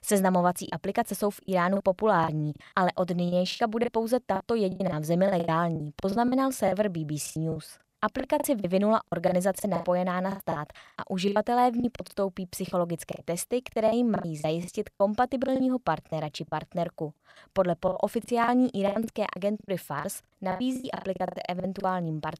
Seznamovací aplikace jsou v Iránu populární, ale od nynějška bude pouze tato jediná v zemi legální, poznamenal server BBC News. Aplikaci vyvinula organizace napojená na stát a uživatelé v ní podstoupí psychologické testy, které jim mají zajistit kompatibilního partnera či partnerku. Podle polooficiální iránské agentury FARS nabízí aplikace eventuálním